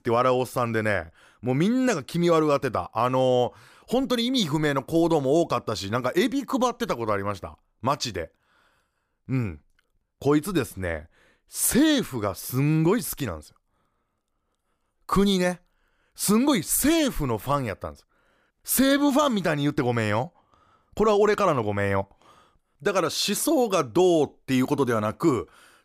て言って笑うおっさんでね、もうみんなが気味悪がってた。あのー、本当に意味不明の行動も多かったし、なんかエビ配ってたことありました。街で。うん。こいつですね、政府がすんごい好きなんですよ。国ね。すんごい政府のファンやったんです。政府ファンみたいに言ってごめんよ。これは俺からのごめんよ。だから思想がどうっていうことではなく、